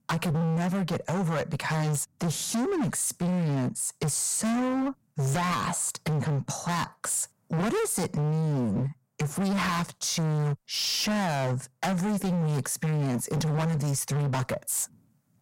i could never get over it because the human experience is so vast and complex what does it mean if we have to shove everything we experience into one of these three buckets,